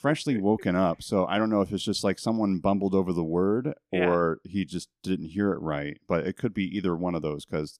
woken up. So I don't know if it's just like someone bumbled over the word yeah. or he just didn't hear it right. But it could be either one of those because